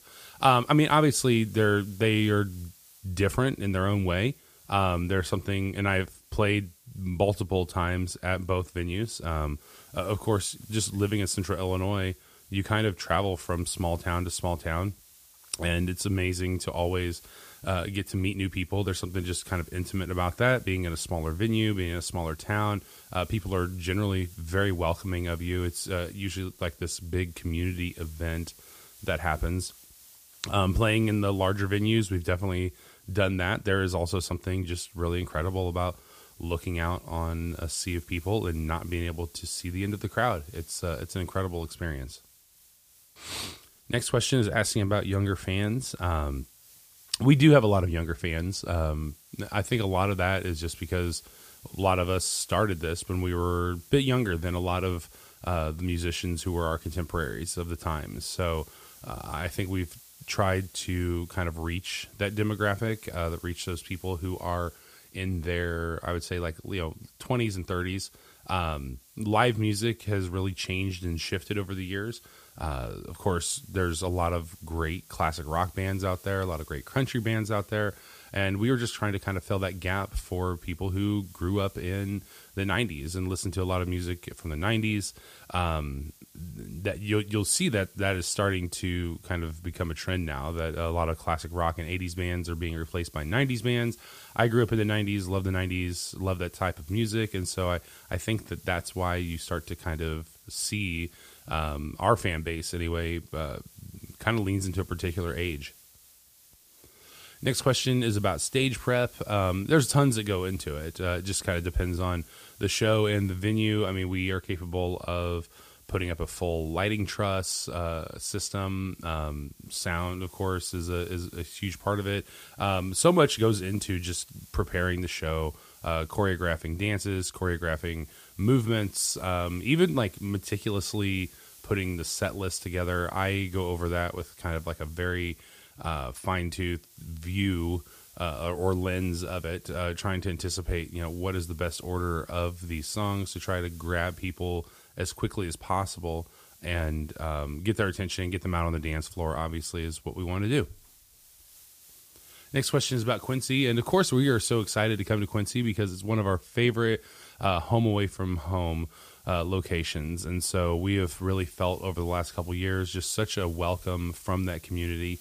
Um, I mean, obviously, they're, they are different in their own way. Um, There's something, and I've played multiple times at both venues. Um, of course, just living in central Illinois, you kind of travel from small town to small town. And it's amazing to always uh, get to meet new people there's something just kind of intimate about that being in a smaller venue being in a smaller town uh, people are generally very welcoming of you it's uh, usually like this big community event that happens um, playing in the larger venues we've definitely done that there is also something just really incredible about looking out on a sea of people and not being able to see the end of the crowd it's uh, it's an incredible experience. Next question is asking about younger fans. Um, We do have a lot of younger fans. Um, I think a lot of that is just because a lot of us started this when we were a bit younger than a lot of uh, the musicians who were our contemporaries of the time. So uh, I think we've tried to kind of reach that demographic, uh, that reach those people who are in their, I would say, like you know, twenties and thirties. Um, Live music has really changed and shifted over the years. Uh, of course, there's a lot of great classic rock bands out there, a lot of great country bands out there. And we were just trying to kind of fill that gap for people who grew up in the 90s and listened to a lot of music from the 90s. Um, that you, You'll see that that is starting to kind of become a trend now that a lot of classic rock and 80s bands are being replaced by 90s bands. I grew up in the 90s, love the 90s, love that type of music. And so I, I think. That that's why you start to kind of see um, our fan base anyway, uh, kind of leans into a particular age. Next question is about stage prep. Um, there's tons that go into it. Uh, it just kind of depends on the show and the venue. I mean, we are capable of putting up a full lighting truss uh, system um, sound of course is a, is a huge part of it um, so much goes into just preparing the show uh, choreographing dances choreographing movements um, even like meticulously putting the set list together I go over that with kind of like a very uh, fine-toothed view uh, or lens of it uh, trying to anticipate you know what is the best order of these songs to try to grab people as quickly as possible and um, get their attention get them out on the dance floor obviously is what we want to do next question is about quincy and of course we are so excited to come to quincy because it's one of our favorite uh, home away from home uh, locations and so we have really felt over the last couple of years just such a welcome from that community